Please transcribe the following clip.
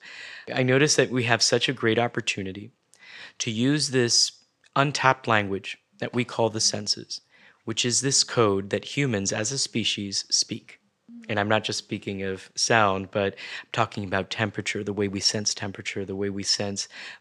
I noticed that we have such a great opportunity to use this untapped language that we call the senses, which is this code that humans as a species speak. And I'm not just speaking of sound, but talking about temperature, the way we sense temperature, the way we sense